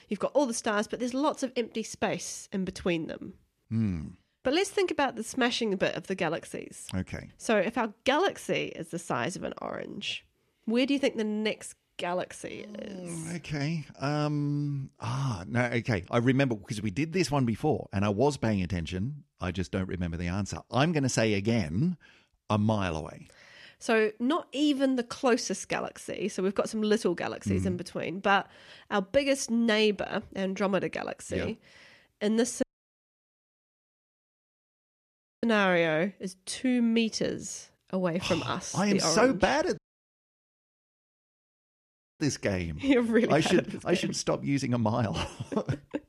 you've got all the stars, but there's lots of empty space in between them. Hmm. But let's think about the smashing a bit of the galaxies. Okay. So if our galaxy is the size of an orange, where do you think the next galaxy? galaxy is oh, okay um ah no okay I remember because we did this one before and I was paying attention I just don't remember the answer I'm going to say again a mile away so not even the closest galaxy so we've got some little galaxies mm. in between but our biggest neighbor Andromeda galaxy yeah. in this scenario is 2 meters away from oh, us I am orange. so bad at this game You're really I bad should game. I should stop using a mile